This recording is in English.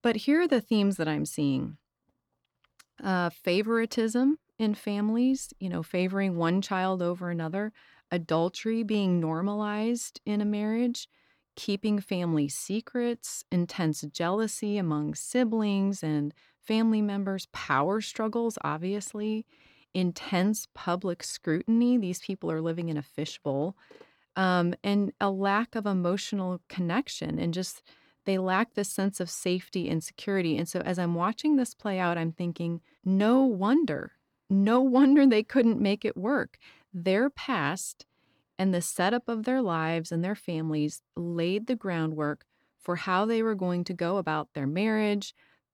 But here are the themes that I'm seeing uh, favoritism. In families, you know, favoring one child over another, adultery being normalized in a marriage, keeping family secrets, intense jealousy among siblings and family members, power struggles, obviously, intense public scrutiny. These people are living in a fishbowl, um, and a lack of emotional connection, and just they lack this sense of safety and security. And so, as I'm watching this play out, I'm thinking, no wonder. No wonder they couldn't make it work. Their past and the setup of their lives and their families laid the groundwork for how they were going to go about their marriage,